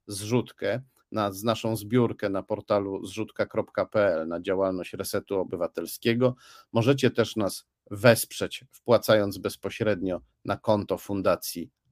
zrzutkę. Z na naszą zbiórkę na portalu zrzutka.pl na działalność resetu Obywatelskiego. Możecie też nas wesprzeć, wpłacając bezpośrednio na konto Fundacji